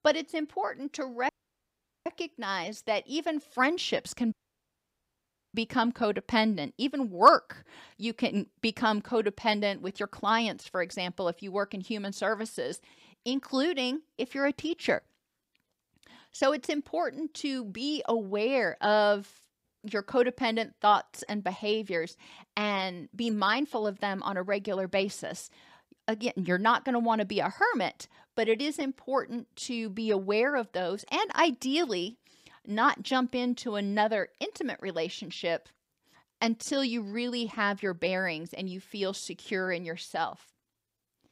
but it's important to recognize that even friendships can become codependent. Even work, you can become codependent with your clients, for example, if you work in human services, including if you're a teacher. So, it's important to be aware of your codependent thoughts and behaviors and be mindful of them on a regular basis. Again, you're not going to want to be a hermit, but it is important to be aware of those and ideally not jump into another intimate relationship until you really have your bearings and you feel secure in yourself.